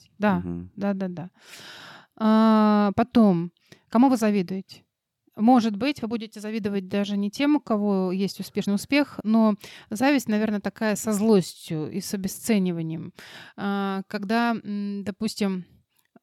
вас. Да, избегать. Угу. Да, да, да, да. Потом, кому вы завидуете? Может быть, вы будете завидовать даже не тем, у кого есть успешный успех, но зависть, наверное, такая со злостью и с обесцениванием. А, когда, допустим,